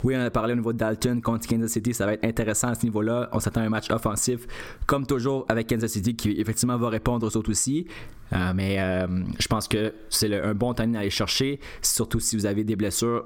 Oui, on a parlé au niveau de Dalton contre Kansas City, ça va être intéressant à ce niveau-là. On s'attend à un match offensif, comme toujours avec Kansas City, qui effectivement va répondre aux autres aussi. Uh, mais euh, je pense que c'est le, un bon timing à aller chercher, surtout si vous avez des blessures